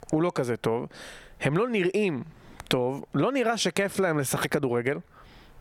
הוא לא כזה טוב, הם לא נראים טוב, לא נראה שכיף להם לשחק כדורגל,